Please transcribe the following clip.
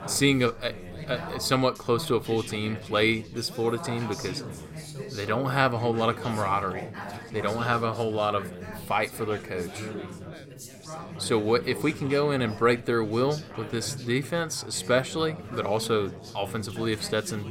seeing a, a, a somewhat close to a full team play this Florida team because. They don't have a whole lot of camaraderie. They don't have a whole lot of fight for their coach. So, what if we can go in and break their will with this defense, especially, but also offensively? If Stetson,